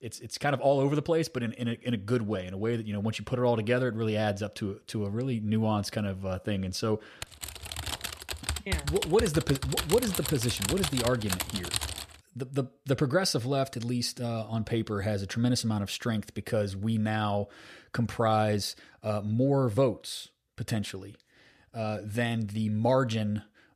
it's it's kind of all over the place, but in in a, in a good way. In a way that you know, once you put it all together, it really adds up to a, to a really nuanced kind of uh, thing. And so, yeah, wh- what is the wh- what is the position? What is the argument here? The the the progressive left, at least uh, on paper, has a tremendous amount of strength because we now comprise uh, more votes potentially uh, than the margin.